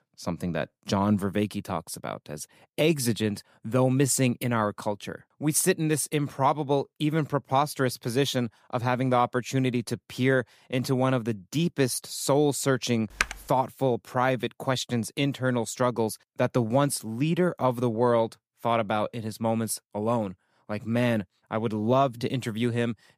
something that John Verveke talks about as exigent, though missing in our culture. We sit in this improbable, even preposterous position of having the opportunity to peer into one of the deepest, soul searching, thoughtful, private questions, internal struggles that the once leader of the world thought about in his moments alone. Like, man, I would love to interview him